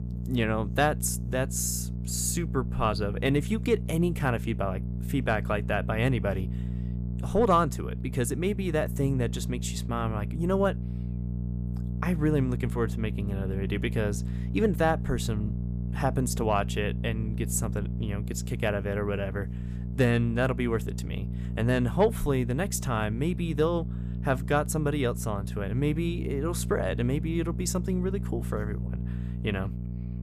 you know, that's that's super positive. And if you get any kind of feedback like, feedback like that by anybody, hold on to it because it may be that thing that just makes you smile, I'm like, you know, what I really am looking forward to making another video because even that person happens to watch it and gets something, you know, gets a kick out of it or whatever, then that'll be worth it to me. And then hopefully the next time maybe they'll have got somebody else onto it. And maybe it'll spread and maybe it'll be something really cool for everyone, you know.